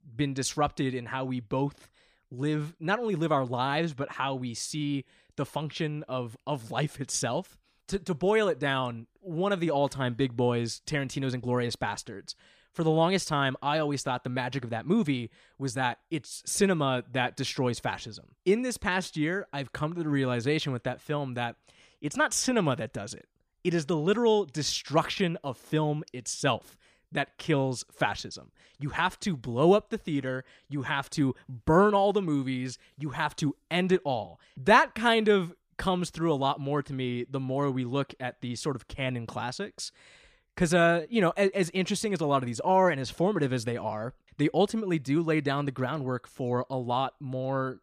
been disrupted in how we both live, not only live our lives, but how we see the function of of life itself. To, to boil it down, one of the all time big boys, Tarantino's and Glorious Bastards. For the longest time, I always thought the magic of that movie was that it's cinema that destroys fascism. In this past year, I've come to the realization with that film that it's not cinema that does it, it is the literal destruction of film itself that kills fascism. You have to blow up the theater, you have to burn all the movies, you have to end it all. That kind of comes through a lot more to me the more we look at the sort of canon classics. Cause uh you know as, as interesting as a lot of these are and as formative as they are they ultimately do lay down the groundwork for a lot more